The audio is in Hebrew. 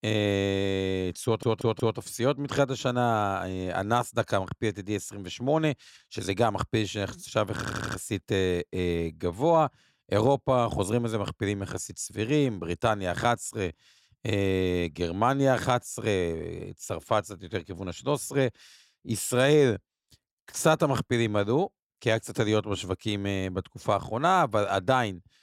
תשואות אה, אפסיות מתחילת השנה, הנאסדק אה, המכפילת ה D28, שזה גם מכפיל שעכשיו יחסית אה, אה, גבוה. אירופה, חוזרים לזה מכפילים יחסית סבירים, בריטניה 11, גרמניה 11, צרפת קצת יותר כיוון ה-13, ישראל, קצת המכפילים עלו, כי היה קצת עליות בשווקים בתקופה האחרונה, אבל עדיין,